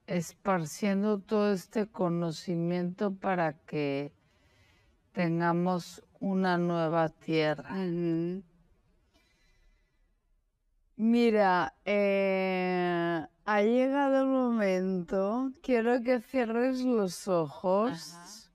esparciendo todo este conocimiento para que tengamos una nueva tierra. Uh-huh. Mira, eh, ha llegado el momento. Quiero que cierres los ojos.